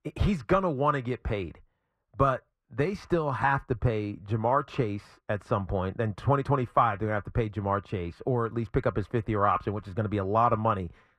he's going to want to get paid. But they still have to pay Jamar Chase at some point. Then 2025 they're going to have to pay Jamar Chase or at least pick up his fifth year option, which is going to be a lot of money